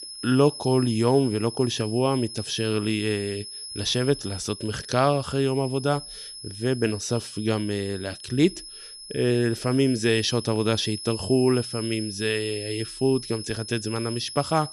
כל יום ולא כל שבוע מתאפשר לי לשבת, לעשות מחקר אחרי יום עבודה, ובנוסף גם להקליט. לפעמים זה שעות עבודה שהתארחו, לפעמים זה עייפות, גם צריך לתת זמן למשפחה,